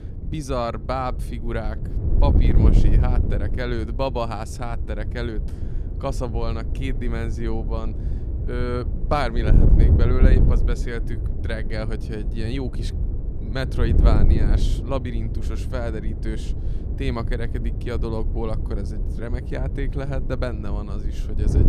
bizarr báb figurák, papírmasi hátterek előtt, babaház hátterek előtt, kaszabolnak kétdimenzióban, bármi lehet még belőle, épp azt beszéltük dreggel, hogyha egy ilyen jó kis metroidvániás, labirintusos, felderítős téma kerekedik ki a dologból, akkor ez egy remek játék lehet, de benne van az is, hogy ez